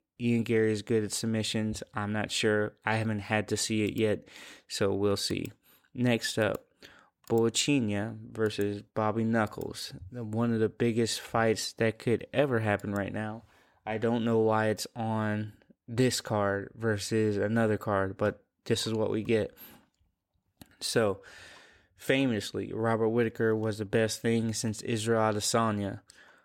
Ian Gary is good at submissions. I'm not sure. I haven't had to see it yet, so we'll see. Next up, Boacinia versus Bobby Knuckles. One of the biggest fights that could ever happen right now. I don't know why it's on this card versus another card, but this is what we get. So, famously, Robert Whitaker was the best thing since Israel Adesanya,